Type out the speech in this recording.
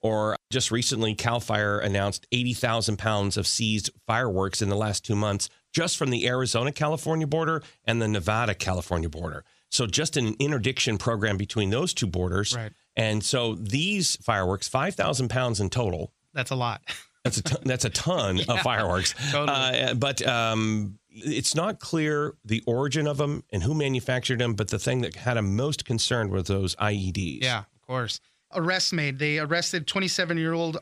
or just recently Cal Fire announced 80,000 pounds of seized fireworks in the last 2 months just from the Arizona California border and the Nevada California border so just an interdiction program between those two borders right. and so these fireworks 5,000 pounds in total that's a lot that's a that's a ton, that's a ton of fireworks totally. uh, but um, it's not clear the origin of them and who manufactured them, but the thing that had him most concerned were those IEDs. Yeah, of course. Arrest made. They arrested 27-year-old